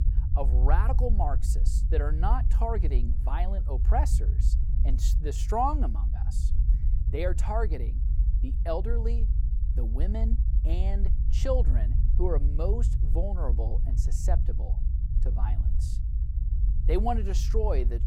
of radical Marxists that are not targeting violent oppressors and the strong among us. They are targeting the elderly, the women, and children who are most vulnerable and susceptible. Violence. They want to destroy the